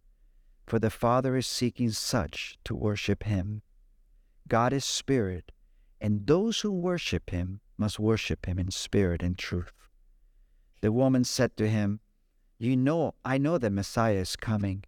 for the Father is seeking such to worship him. God is spirit, and those who worship him must worship him in spirit and truth. The woman said to him, You know I know the Messiah is coming,